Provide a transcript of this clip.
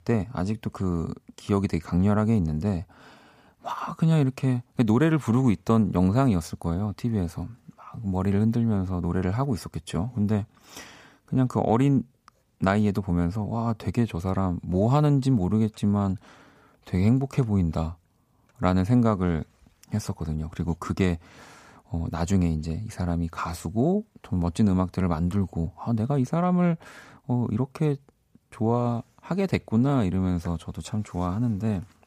아직도 그 기억이 되게 강렬하게 있는데, 막 그냥 이렇게, 노래를 부르고 있던 영상이었을 거예요, TV에서. 머리를 흔들면서 노래를 하고 있었겠죠. 근데 그냥 그 어린 나이에도 보면서 와 되게 저 사람 뭐 하는지 모르겠지만 되게 행복해 보인다라는 생각을 했었거든요. 그리고 그게 어 나중에 이제 이 사람이 가수고 좀 멋진 음악들을 만들고 아 내가 이 사람을 어 이렇게 좋아하게 됐구나 이러면서 저도 참 좋아하는데